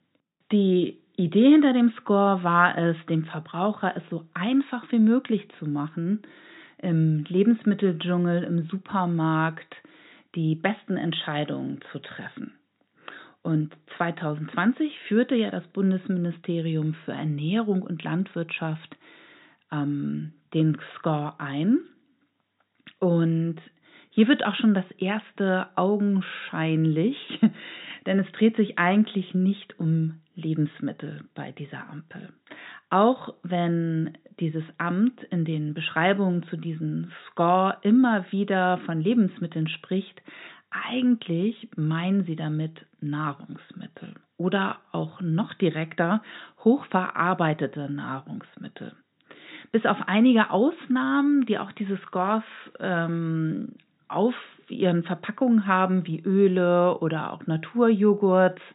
Die Idee hinter dem Score war es, dem Verbraucher es so einfach wie möglich zu machen, im Lebensmitteldschungel, im Supermarkt die besten Entscheidungen zu treffen. Und 2020 führte ja das Bundesministerium für Ernährung und Landwirtschaft ähm, den Score ein und hier wird auch schon das erste augenscheinlich, denn es dreht sich eigentlich nicht um Lebensmittel bei dieser Ampel. Auch wenn dieses Amt in den Beschreibungen zu diesem Score immer wieder von Lebensmitteln spricht, eigentlich meinen sie damit Nahrungsmittel. Oder auch noch direkter hochverarbeitete Nahrungsmittel. Bis auf einige Ausnahmen, die auch diese Scores, ähm, auf ihren Verpackungen haben wie Öle oder auch Naturjoghurts.